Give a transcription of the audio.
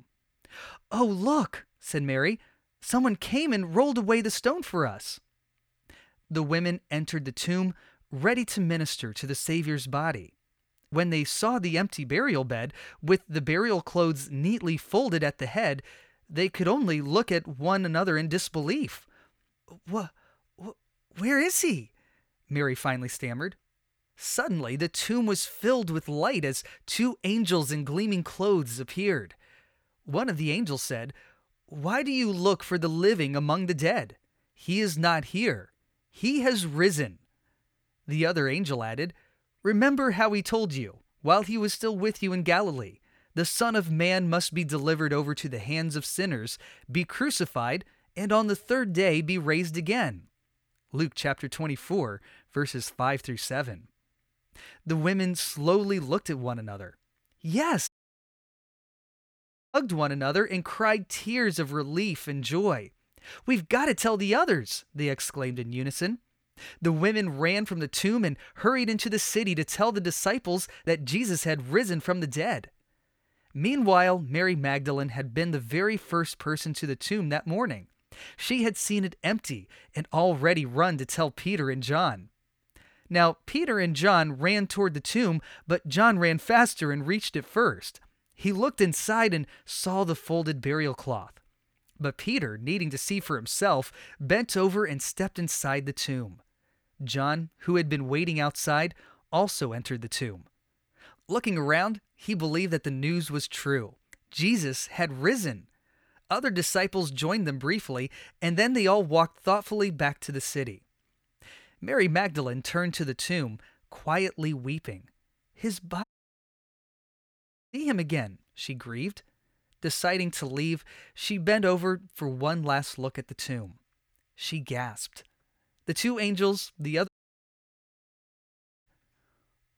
oh look said mary someone came and rolled away the stone for us the women entered the tomb ready to minister to the savior's body when they saw the empty burial bed with the burial clothes neatly folded at the head they could only look at one another in disbelief what where is he mary finally stammered Suddenly, the tomb was filled with light as two angels in gleaming clothes appeared. One of the angels said, Why do you look for the living among the dead? He is not here. He has risen. The other angel added, Remember how he told you, while he was still with you in Galilee, the Son of Man must be delivered over to the hands of sinners, be crucified, and on the third day be raised again. Luke chapter 24, verses 5 through 7. The women slowly looked at one another. Yes, hugged one another and cried tears of relief and joy. We've got to tell the others, they exclaimed in unison. The women ran from the tomb and hurried into the city to tell the disciples that Jesus had risen from the dead. Meanwhile, Mary Magdalene had been the very first person to the tomb that morning. She had seen it empty and already run to tell Peter and John. Now, Peter and John ran toward the tomb, but John ran faster and reached it first. He looked inside and saw the folded burial cloth. But Peter, needing to see for himself, bent over and stepped inside the tomb. John, who had been waiting outside, also entered the tomb. Looking around, he believed that the news was true Jesus had risen. Other disciples joined them briefly, and then they all walked thoughtfully back to the city. Mary Magdalene turned to the tomb, quietly weeping. "His body see him again," she grieved. Deciding to leave, she bent over for one last look at the tomb. She gasped. The two angels the other